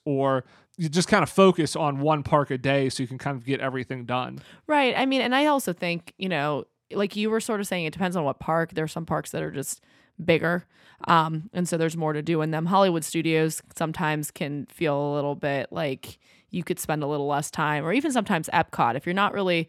or you just kind of focus on one park a day so you can kind of get everything done right i mean and i also think you know like you were sort of saying it depends on what park there's some parks that are just bigger um, and so there's more to do in them hollywood studios sometimes can feel a little bit like you could spend a little less time or even sometimes epcot if you're not really